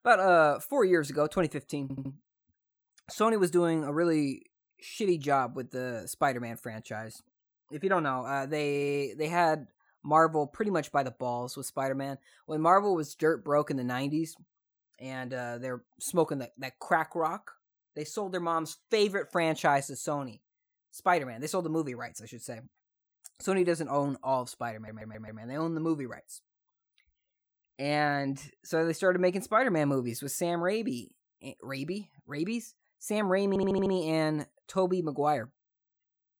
about uh four years ago 2015 sony was doing a really shitty job with the spider-man franchise if you don't know uh they they had marvel pretty much by the balls with spider-man when marvel was dirt broke in the 90s and uh they're smoking that, that crack rock they sold their mom's favorite franchise to sony spider-man they sold the movie rights i should say sony doesn't own all of spider-man they own the movie rights And so they started making Spider-Man movies with Sam Raby, Raby, Rabies? Sam Raimi, and Tobey Maguire.